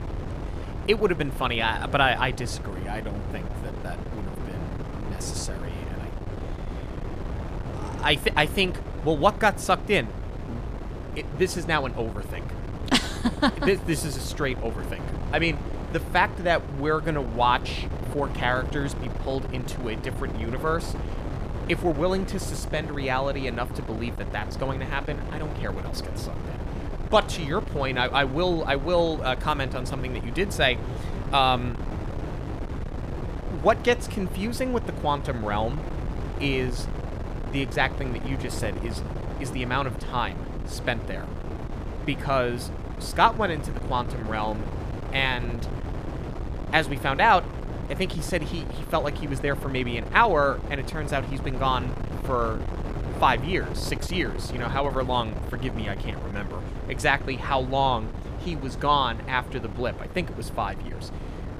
It would have been funny, I, but I, I disagree. I don't think that that would have been necessary and I I th- I think well what got sucked in it, this is now an overthink. this this is a straight overthink. I mean, the fact that we're going to watch four characters be pulled into a different universe if we're willing to suspend reality enough to believe that that's going to happen, I don't care what else gets sucked in. But to your point, I, I will I will uh, comment on something that you did say. Um, what gets confusing with the quantum realm is the exact thing that you just said is is the amount of time spent there, because Scott went into the quantum realm, and as we found out. I think he said he, he felt like he was there for maybe an hour, and it turns out he's been gone for five years, six years, you know, however long, forgive me, I can't remember exactly how long he was gone after the blip. I think it was five years.